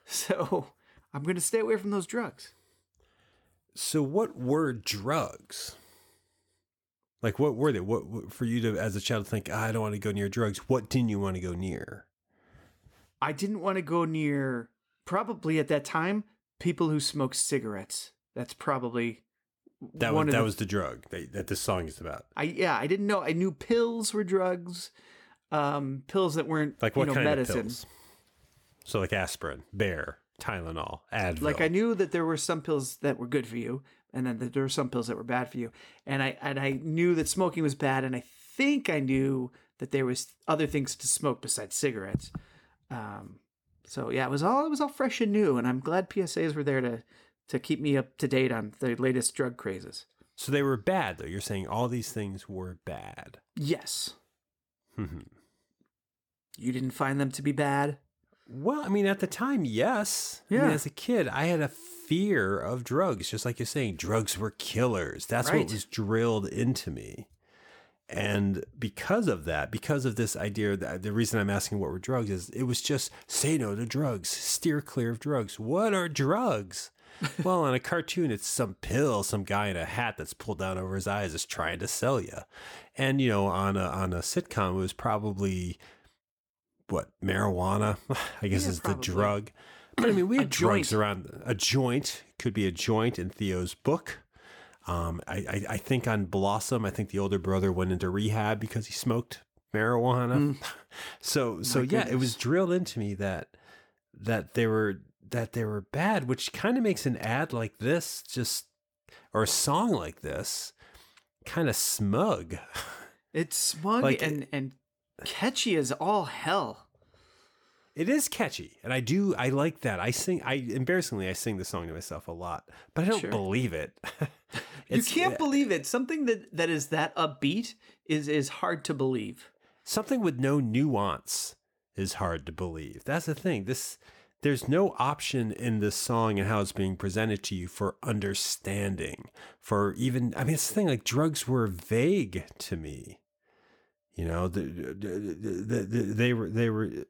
so I'm going to stay away from those drugs. So what were drugs like? What were they? What, what for you to, as a child, think? I don't want to go near drugs. What didn't you want to go near? I didn't want to go near. Probably at that time, people who smoke cigarettes. That's probably that one was of That the, was the drug that, that this song is about. I, yeah, I didn't know. I knew pills were drugs. Um, pills that weren't like what you know, kind medicines? So like aspirin, bear. Tylenol and like I knew that there were some pills that were good for you and then there were some pills that were bad for you and I and I knew that smoking was bad and I think I knew that there was other things to smoke besides cigarettes. Um, so yeah it was all it was all fresh and new and I'm glad PSAs were there to, to keep me up to date on the latest drug crazes. So they were bad though you're saying all these things were bad. Yes you didn't find them to be bad. Well, I mean, at the time, yes. Yeah. I mean, as a kid, I had a fear of drugs, just like you're saying. Drugs were killers. That's right. what was drilled into me, and because of that, because of this idea that the reason I'm asking what were drugs is, it was just say no to drugs, steer clear of drugs. What are drugs? well, on a cartoon, it's some pill, some guy in a hat that's pulled down over his eyes is trying to sell you, and you know, on a on a sitcom, it was probably. What marijuana? I guess yeah, is probably. the drug. But I mean we had drugs joint. around a joint could be a joint in Theo's book. Um, I, I, I think on Blossom I think the older brother went into rehab because he smoked marijuana. Mm. So My so yeah, goodness. it was drilled into me that that they were that they were bad, which kind of makes an ad like this just or a song like this kind of smug. It's smug like, and, it, and- Catchy as all hell. It is catchy. And I do I like that. I sing I embarrassingly I sing the song to myself a lot, but I don't sure. believe it. you can't it, believe it. Something that, that is that upbeat is is hard to believe. Something with no nuance is hard to believe. That's the thing. This there's no option in this song and how it's being presented to you for understanding. For even I mean it's the thing like drugs were vague to me. You know, the, the, the, the, they were they